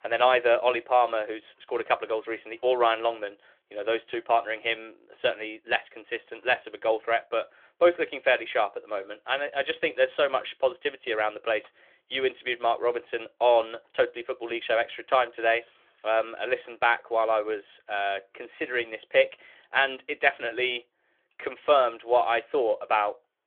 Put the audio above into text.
And then either Ollie Palmer, who's scored a couple of goals recently, or Ryan Longman. You know those two partnering him certainly less consistent, less of a goal threat, but both looking fairly sharp at the moment. And I just think there's so much positivity around the place. You interviewed Mark Robinson on Totally Football League Show Extra Time today. Um, I listened back while I was uh, considering this pick, and it definitely confirmed what I thought about